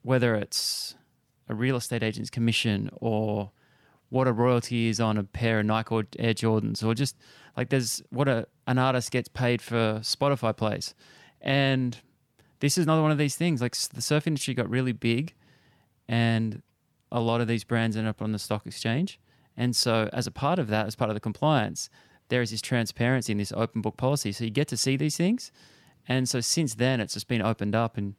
whether it's a real estate agent's commission or what a royalty is on a pair of nike or air jordans or just like there's what a, an artist gets paid for spotify plays and this is another one of these things like the surf industry got really big and a lot of these brands end up on the stock exchange, and so as a part of that, as part of the compliance, there is this transparency in this open book policy. So you get to see these things, and so since then, it's just been opened up, and